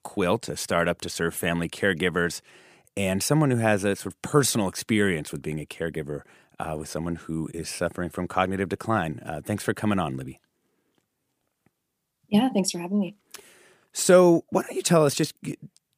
Quilt, a startup to serve family caregivers. And someone who has a sort of personal experience with being a caregiver uh, with someone who is suffering from cognitive decline. Uh, thanks for coming on, Libby. Yeah, thanks for having me. So, why don't you tell us just